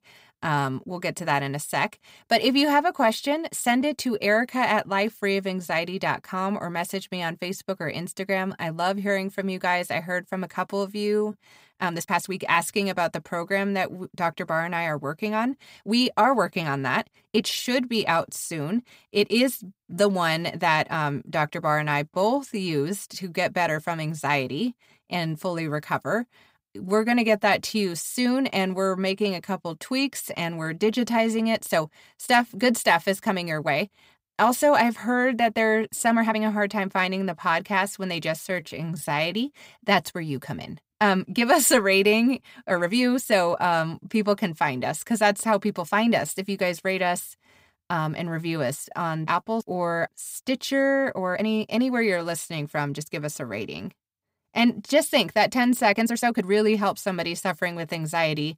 Um, we'll get to that in a sec. But if you have a question, send it to erica at lifefreeofanxiety.com or message me on Facebook or Instagram. I love hearing from you guys. I heard from a couple of you um, this past week asking about the program that w- Dr. Barr and I are working on. We are working on that it should be out soon it is the one that um, dr barr and i both used to get better from anxiety and fully recover we're going to get that to you soon and we're making a couple tweaks and we're digitizing it so stuff good stuff is coming your way also i've heard that there some are having a hard time finding the podcast when they just search anxiety that's where you come in um, give us a rating or review so um, people can find us because that's how people find us. If you guys rate us um, and review us on Apple or Stitcher or any anywhere you're listening from, just give us a rating. And just think that ten seconds or so could really help somebody suffering with anxiety.